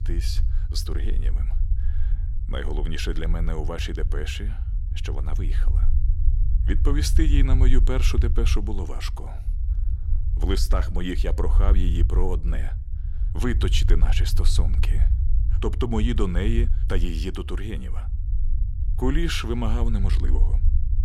з Тургенєвим. Найголовніше для мене у вашій депеші, що вона виїхала. Відповісти їй на мою першу депешу було важко. В листах моїх я прохав її про одне виточити наші стосунки, тобто мої до неї та її до Тургенєва». Куліш вимагав неможливого.